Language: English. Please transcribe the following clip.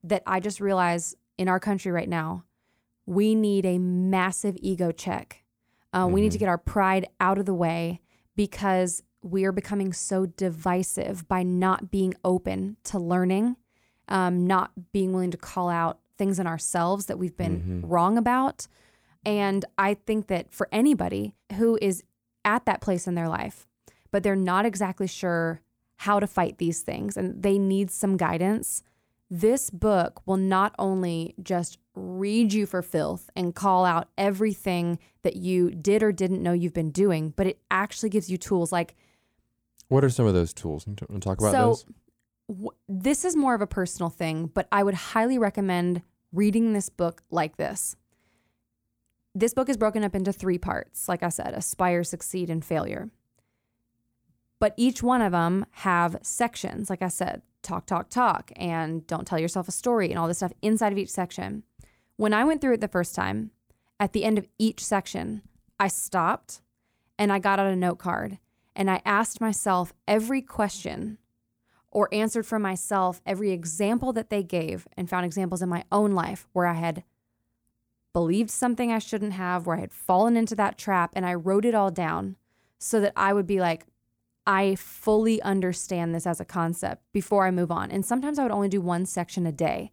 that I just realized in our country right now, we need a massive ego check. Uh, mm-hmm. We need to get our pride out of the way because we are becoming so divisive by not being open to learning, um, not being willing to call out things in ourselves that we've been mm-hmm. wrong about. And I think that for anybody who is. At that place in their life, but they're not exactly sure how to fight these things and they need some guidance. This book will not only just read you for filth and call out everything that you did or didn't know you've been doing, but it actually gives you tools. Like, what are some of those tools? And to talk about so, those. W- this is more of a personal thing, but I would highly recommend reading this book like this. This book is broken up into three parts, like I said, Aspire, Succeed, and Failure. But each one of them have sections, like I said, Talk, Talk, Talk, and Don't Tell Yourself a Story, and all this stuff inside of each section. When I went through it the first time, at the end of each section, I stopped and I got out a note card and I asked myself every question or answered for myself every example that they gave and found examples in my own life where I had believed something i shouldn't have where i had fallen into that trap and i wrote it all down so that i would be like i fully understand this as a concept before i move on and sometimes i would only do one section a day